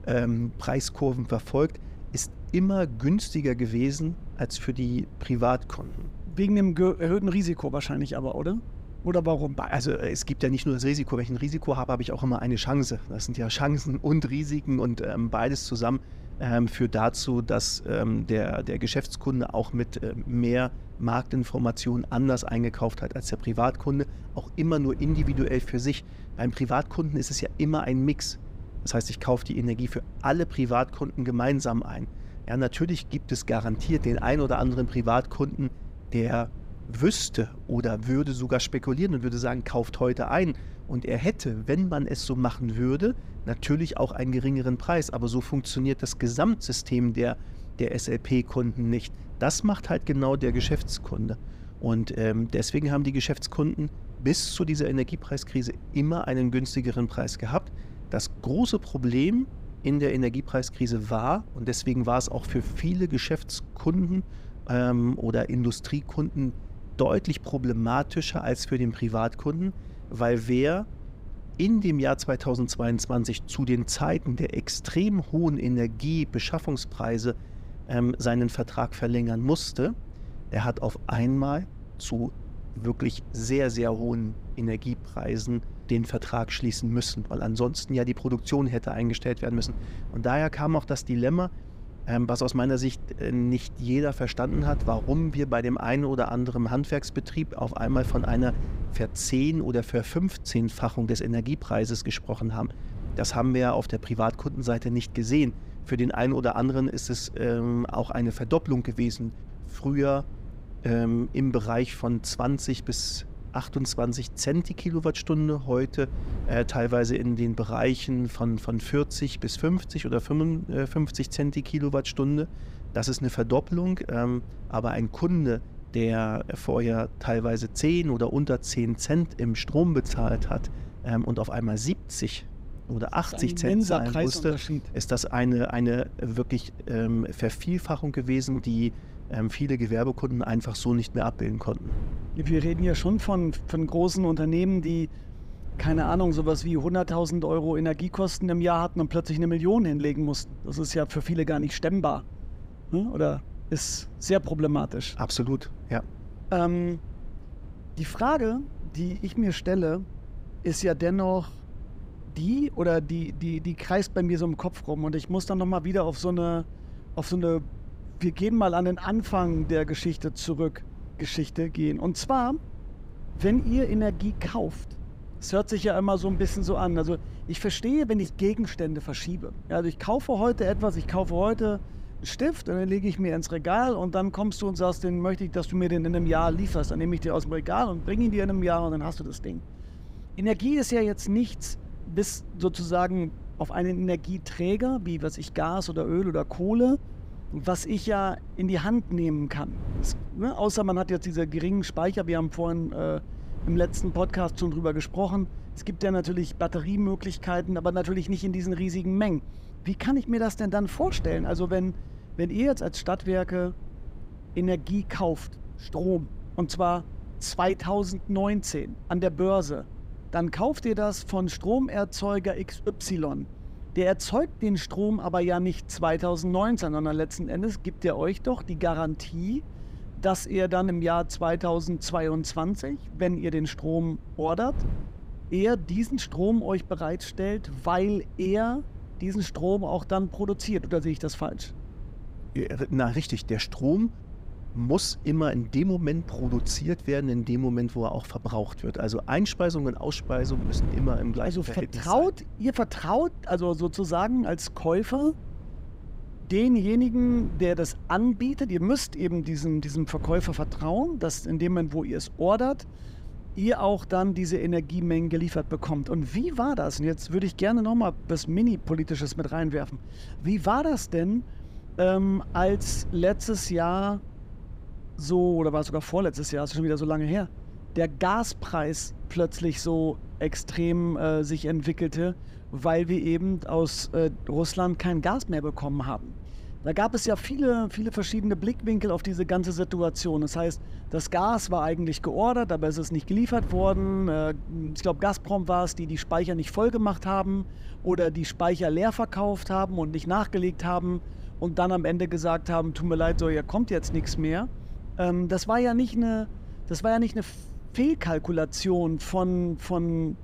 Preiskurven verfolgt, ist immer günstiger gewesen als für die Privatkunden. Wegen dem ge- erhöhten Risiko wahrscheinlich aber, oder? Oder warum? Also es gibt ja nicht nur das Risiko. Wenn ich ein Risiko habe, habe ich auch immer eine Chance. Das sind ja Chancen und Risiken und ähm, beides zusammen ähm, führt dazu, dass ähm, der, der Geschäftskunde auch mit ähm, mehr Marktinformationen anders eingekauft hat als der Privatkunde. Auch immer nur individuell für sich. Beim Privatkunden ist es ja immer ein Mix. Das heißt, ich kaufe die Energie für alle Privatkunden gemeinsam ein. Ja, natürlich gibt es garantiert den einen oder anderen Privatkunden, der wüsste oder würde sogar spekulieren und würde sagen, kauft heute ein. Und er hätte, wenn man es so machen würde, natürlich auch einen geringeren Preis. Aber so funktioniert das Gesamtsystem der, der SLP-Kunden nicht. Das macht halt genau der Geschäftskunde. Und ähm, deswegen haben die Geschäftskunden bis zu dieser Energiepreiskrise immer einen günstigeren Preis gehabt. Das große Problem in der Energiepreiskrise war, und deswegen war es auch für viele Geschäftskunden ähm, oder Industriekunden, deutlich problematischer als für den Privatkunden, weil wer in dem Jahr 2022 zu den Zeiten der extrem hohen Energiebeschaffungspreise ähm, seinen Vertrag verlängern musste, der hat auf einmal zu wirklich sehr, sehr hohen Energiepreisen den Vertrag schließen müssen, weil ansonsten ja die Produktion hätte eingestellt werden müssen. Und daher kam auch das Dilemma was aus meiner Sicht nicht jeder verstanden hat, warum wir bei dem einen oder anderen Handwerksbetrieb auf einmal von einer Verzehn- oder Verfünfzehn-Fachung des Energiepreises gesprochen haben. Das haben wir auf der Privatkundenseite nicht gesehen. Für den einen oder anderen ist es ähm, auch eine Verdopplung gewesen früher ähm, im Bereich von 20 bis 28 Cent die Kilowattstunde, heute äh, teilweise in den Bereichen von, von 40 bis 50 oder 55 Cent die Kilowattstunde. Das ist eine Verdoppelung, ähm, aber ein Kunde, der vorher teilweise 10 oder unter 10 Cent im Strom bezahlt hat ähm, und auf einmal 70 oder 80 Cent zahlen musste, ist das eine, eine wirklich ähm, Vervielfachung gewesen, die ähm, viele Gewerbekunden einfach so nicht mehr abbilden konnten. Wir reden ja schon von, von großen Unternehmen, die keine Ahnung sowas wie 100.000 Euro Energiekosten im Jahr hatten und plötzlich eine Million hinlegen mussten. Das ist ja für viele gar nicht stemmbar oder ist sehr problematisch. Absolut, ja. Ähm, die Frage, die ich mir stelle, ist ja dennoch die, oder die, die, die kreist bei mir so im Kopf rum. Und ich muss dann nochmal wieder auf so, eine, auf so eine, wir gehen mal an den Anfang der Geschichte zurück. Geschichte gehen und zwar wenn ihr Energie kauft, es hört sich ja immer so ein bisschen so an. Also ich verstehe, wenn ich Gegenstände verschiebe. Also ich kaufe heute etwas, ich kaufe heute einen Stift und dann lege ich mir ins Regal und dann kommst du und sagst, den möchte ich, dass du mir den in einem Jahr lieferst. Dann nehme ich dir aus dem Regal und bringe ihn dir in einem Jahr und dann hast du das Ding. Energie ist ja jetzt nichts bis sozusagen auf einen Energieträger wie was ich Gas oder Öl oder Kohle, was ich ja in die Hand nehmen kann. Es, ne, außer man hat jetzt diese geringen Speicher, wir haben vorhin äh, im letzten Podcast schon drüber gesprochen. Es gibt ja natürlich Batteriemöglichkeiten, aber natürlich nicht in diesen riesigen Mengen. Wie kann ich mir das denn dann vorstellen? Also wenn, wenn ihr jetzt als Stadtwerke Energie kauft, Strom, und zwar 2019 an der Börse, dann kauft ihr das von Stromerzeuger XY. Der erzeugt den Strom aber ja nicht 2019, sondern letzten Endes gibt ihr euch doch die Garantie, dass er dann im Jahr 2022, wenn ihr den Strom ordert, er diesen Strom euch bereitstellt, weil er diesen Strom auch dann produziert. Oder sehe ich das falsch? Ja, na, richtig. Der Strom muss immer in dem Moment produziert werden, in dem Moment, wo er auch verbraucht wird. Also Einspeisung und Ausspeisung müssen immer im gleichen also Verhältnis vertraut sein. Ihr vertraut, also sozusagen als Käufer. Denjenigen, der das anbietet, ihr müsst eben diesen, diesem Verkäufer vertrauen, dass in dem Moment, wo ihr es ordert, ihr auch dann diese Energiemengen geliefert bekommt. Und wie war das? Und jetzt würde ich gerne nochmal das Mini-Politisches mit reinwerfen. Wie war das denn, ähm, als letztes Jahr so, oder war es sogar vorletztes Jahr, ist also schon wieder so lange her, der Gaspreis plötzlich so extrem äh, sich entwickelte, weil wir eben aus äh, Russland kein Gas mehr bekommen haben. Da gab es ja viele, viele verschiedene Blickwinkel auf diese ganze Situation. Das heißt, das Gas war eigentlich geordert, aber es ist nicht geliefert worden. Äh, ich glaube, Gazprom war es, die die Speicher nicht vollgemacht haben oder die Speicher leer verkauft haben und nicht nachgelegt haben und dann am Ende gesagt haben: "Tut mir leid, so hier kommt jetzt nichts mehr." Das war ja nicht das war ja nicht eine, das war ja nicht eine Fehlkalkulation von, von